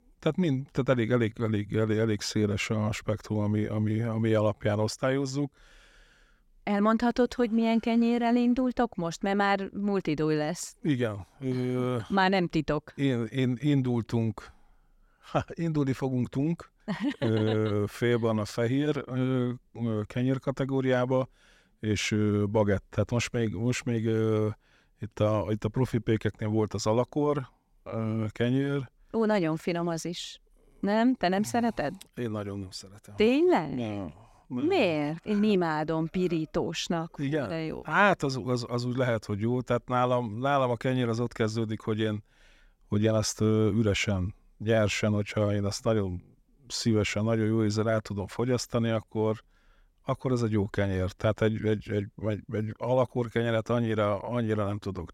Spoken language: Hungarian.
Tehát, elég, elég, elég, elég, széles a spektrum, ami, ami, ami alapján osztályozzuk. Elmondhatod, hogy milyen kenyérrel indultok most, mert már múlt idő lesz. Igen. Már nem titok. Én, indultunk, indulni fogunk tunk. Fél a fehér kenyér kategóriába, és bagett. Tehát most még, most még itt a, itt a profipékeknél volt az alakor kenyér. Ó, nagyon finom az is. Nem? Te nem szereted? Én nagyon nem szeretem. Tényleg? Ne. Miért? Én imádom pirítósnak. Igen. De jó. Hát az, az, az úgy lehet, hogy jó. Tehát nálam, nálam a kenyér az ott kezdődik, hogy én, hogy én ezt üresen gyersen, hogyha én azt nagyon szívesen nagyon jó ízre el tudom fogyasztani, akkor, akkor ez egy jó kenyér. Tehát egy, egy, egy, egy, egy kenyeret annyira, annyira, nem tudok.